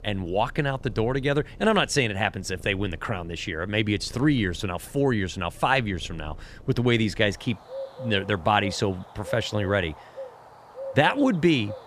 and walking out the door together. And I'm not saying it happens if they win the crown this year. Maybe it's three years from now, four years from now, five years from now. With the way these guys keep their, their bodies so professionally ready, that would be.